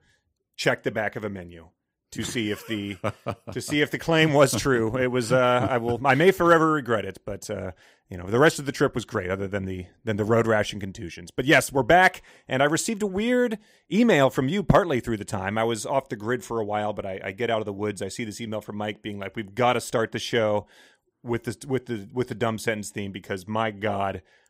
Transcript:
check the back of a menu to see if the to see if the claim was true, it was. Uh, I will. I may forever regret it, but uh, you know the rest of the trip was great, other than the than the road rash and contusions. But yes, we're back, and I received a weird email from you. Partly through the time I was off the grid for a while, but I, I get out of the woods. I see this email from Mike, being like, "We've got to start the show with this, with the with the dumb sentence theme because my god,